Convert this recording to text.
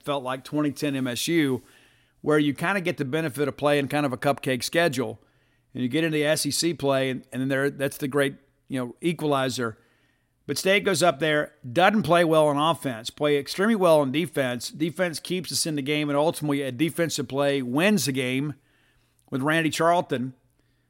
felt like 2010 msu where you kind of get the benefit of playing kind of a cupcake schedule and you get into the sec play and then there that's the great you know equalizer but State goes up there, doesn't play well on offense, play extremely well on defense. Defense keeps us in the game and ultimately a defensive play wins the game with Randy Charlton.